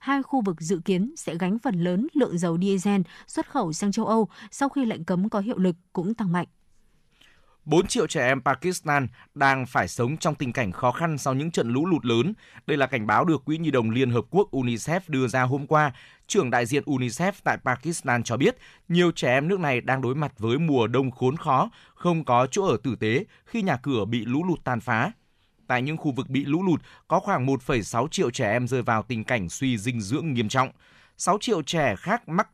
hai khu vực dự kiến sẽ gánh phần lớn lượng dầu diesel xuất khẩu sang châu Âu sau khi lệnh cấm có hiệu lực cũng tăng mạnh. 4 triệu trẻ em Pakistan đang phải sống trong tình cảnh khó khăn sau những trận lũ lụt lớn. Đây là cảnh báo được Quỹ Nhi đồng Liên hợp quốc UNICEF đưa ra hôm qua. Trưởng đại diện UNICEF tại Pakistan cho biết, nhiều trẻ em nước này đang đối mặt với mùa đông khốn khó, không có chỗ ở tử tế khi nhà cửa bị lũ lụt tàn phá. Tại những khu vực bị lũ lụt, có khoảng 1,6 triệu trẻ em rơi vào tình cảnh suy dinh dưỡng nghiêm trọng. 6 triệu trẻ khác mắc